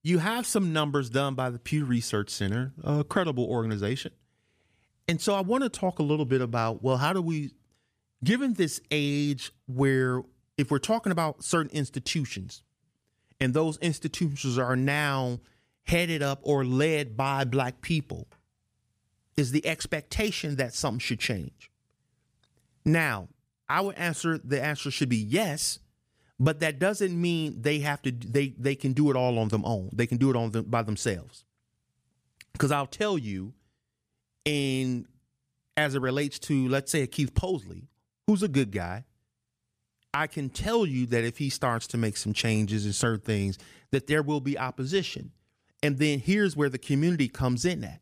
you have some numbers done by the Pew Research Center, a credible organization. And so, I want to talk a little bit about well, how do we, given this age where, if we're talking about certain institutions, and those institutions are now headed up or led by black people, is the expectation that something should change. Now, I would answer, the answer should be yes, but that doesn't mean they have to they they can do it all on them own. They can do it on them by themselves. Because I'll tell you, in as it relates to, let's say a Keith Posley, who's a good guy. I can tell you that if he starts to make some changes in certain things that there will be opposition. And then here's where the community comes in at.